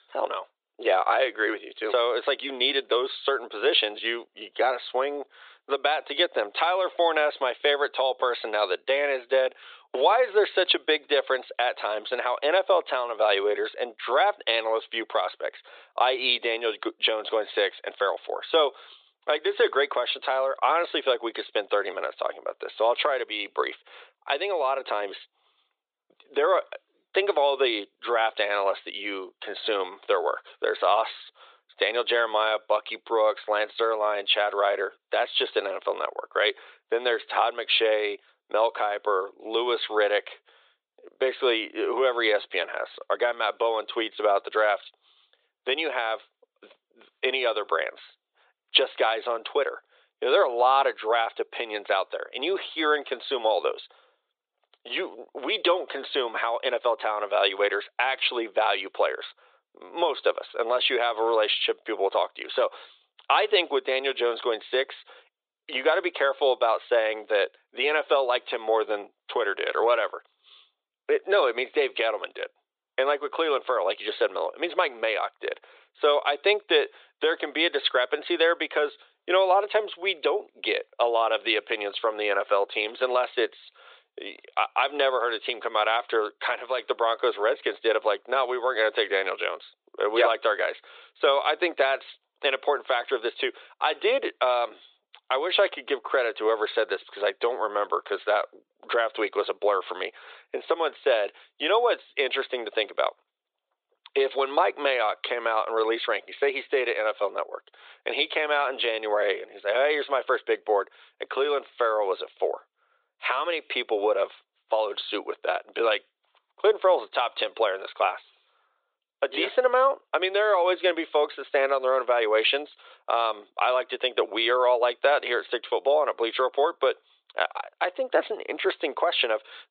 Hell no. Yeah, I agree with you too. So it's like you needed those certain positions. You you got to swing the bat to get them. Tyler Fornes, my favorite tall person. Now that Dan is dead, why is there such a big difference at times in how NFL talent evaluators and draft analysts view prospects? I.e., Daniel Jones going six and Farrell four. So. Like this is a great question, Tyler. I honestly feel like we could spend thirty minutes talking about this. So I'll try to be brief. I think a lot of times there are. Think of all the draft analysts that you consume their work. There's us, Daniel Jeremiah, Bucky Brooks, Lance Zerline, Chad Ryder. That's just an NFL Network, right? Then there's Todd McShay, Mel Kiper, Lewis Riddick, basically whoever ESPN has. Our guy Matt Bowen tweets about the draft. Then you have any other brands. Just guys on Twitter, you know there are a lot of draft opinions out there, and you hear and consume all those. You we don't consume how NFL talent evaluators actually value players. Most of us, unless you have a relationship, people will talk to you. So, I think with Daniel Jones going six, you got to be careful about saying that the NFL liked him more than Twitter did, or whatever. It, no, it means Dave Gettleman did. And like with Cleveland Furl, like you just said, Miller, it means Mike Mayock did. So I think that there can be a discrepancy there because, you know, a lot of times we don't get a lot of the opinions from the NFL teams unless it's. I've never heard a team come out after kind of like the Broncos, Redskins did of like, no, we weren't going to take Daniel Jones. We yeah. liked our guys. So I think that's an important factor of this too. I did. um I wish I could give credit to whoever said this because I don't remember because that draft week was a blur for me. And someone said, You know what's interesting to think about? If when Mike Mayock came out and released rankings, say he stayed at NFL Network and he came out in January and he's like, Hey, here's my first big board, and Cleveland Farrell was at four. How many people would have followed suit with that and be like, Cleveland Farrell's a top ten player in this class? A decent yeah. amount. I mean, there are always going to be folks that stand on their own evaluations. Um, I like to think that we are all like that here at Sticked Football and at Bleacher Report. But I, I think that's an interesting question of